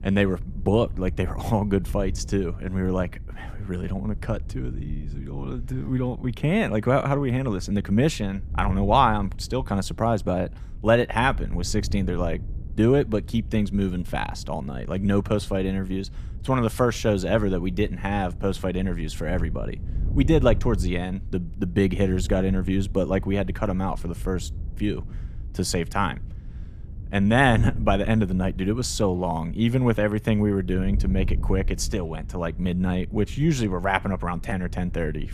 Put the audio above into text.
and they were booked like they were all good fights too. And we were like, Man, we really don't want to cut two of these. We don't want to do. We don't. We can't. Like, how, how do we handle this? And the commission, I don't know why. I'm still kind of surprised by it. Let it happen. With 16, they're like, do it, but keep things moving fast all night. Like, no post fight interviews. It's one of the first shows ever that we didn't have post fight interviews for everybody. We did like towards the end. The the big hitters got interviews, but like we had to cut them out for the first few to save time. And then by the end of the night, dude, it was so long. Even with everything we were doing to make it quick, it still went to like midnight. Which usually we're wrapping up around ten or ten thirty